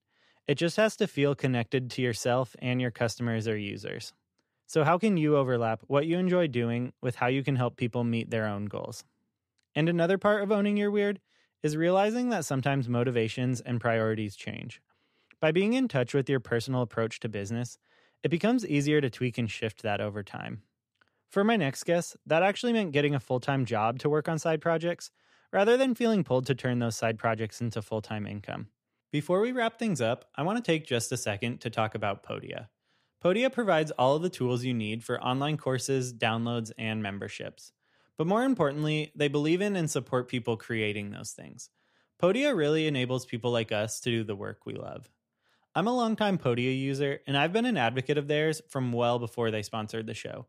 it just has to feel connected to yourself and your customers or users. So, how can you overlap what you enjoy doing with how you can help people meet their own goals? And another part of owning your weird is realizing that sometimes motivations and priorities change. By being in touch with your personal approach to business, it becomes easier to tweak and shift that over time. For my next guess, that actually meant getting a full time job to work on side projects, rather than feeling pulled to turn those side projects into full time income. Before we wrap things up, I want to take just a second to talk about Podia. Podia provides all of the tools you need for online courses, downloads, and memberships. But more importantly, they believe in and support people creating those things. Podia really enables people like us to do the work we love. I'm a longtime Podia user, and I've been an advocate of theirs from well before they sponsored the show.